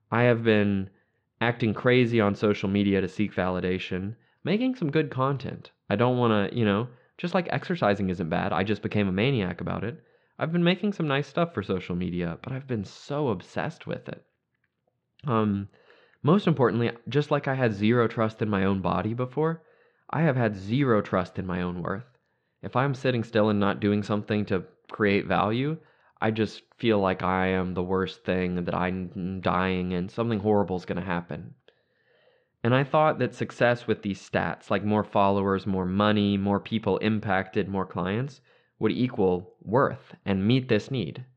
I have been acting crazy on social media to seek validation, making some good content. I don't wanna, you know, just like exercising isn't bad, I just became a maniac about it. I've been making some nice stuff for social media, but I've been so obsessed with it. Um, most importantly, just like I had zero trust in my own body before, I have had zero trust in my own worth. If I'm sitting still and not doing something to create value, I just feel like I am the worst thing, that I'm dying, and something horrible is going to happen and i thought that success with these stats like more followers more money more people impacted more clients would equal worth and meet this need